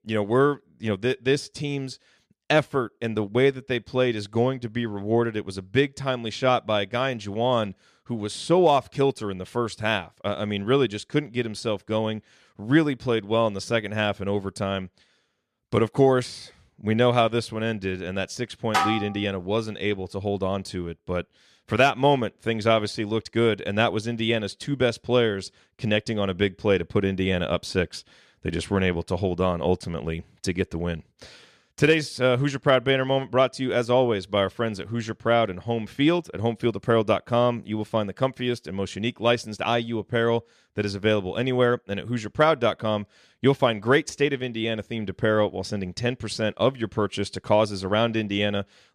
You know, we're, you know, th- this team's Effort and the way that they played is going to be rewarded. It was a big timely shot by a guy in Juan, who was so off kilter in the first half. I mean, really just couldn't get himself going, really played well in the second half and overtime. But of course, we know how this one ended, and that six point lead Indiana wasn't able to hold on to it. But for that moment, things obviously looked good, and that was Indiana's two best players connecting on a big play to put Indiana up six. They just weren't able to hold on ultimately to get the win. Today's uh, Hoosier Proud banner moment brought to you, as always, by our friends at Hoosier Proud and Home Field. At homefieldapparel.com, you will find the comfiest and most unique licensed IU apparel. That is available anywhere. And at HoosierProud.com, you'll find great state of Indiana themed apparel while sending 10% of your purchase to causes around Indiana,